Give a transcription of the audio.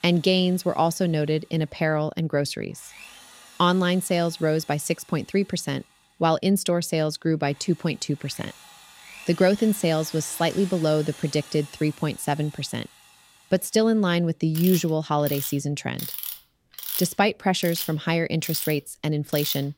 and gains were also noted in apparel and groceries. Online sales rose by 6.3% while in-store sales grew by 2.2%. The growth in sales was slightly below the predicted 3.7%. But still in line with the usual holiday season trend. Despite pressures from higher interest rates and inflation,